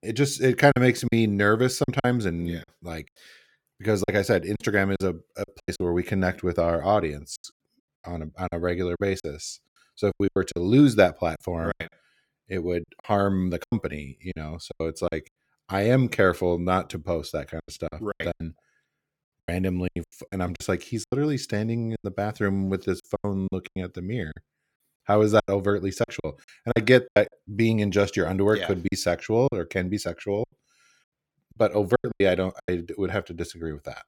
it just it kind of makes me nervous sometimes and yeah, like because like I said, Instagram is a, a place where we connect with our audience on a on a regular basis. So if we were to lose that platform, right, it would harm the company, you know. So it's like I am careful not to post that kind of stuff. Right. But then Randomly f- and I'm just like he's literally standing in the bathroom with his phone looking at the mirror. how is that overtly sexual and I get that being in just your underwear yeah. could be sexual or can be sexual, but overtly i don't i would have to disagree with that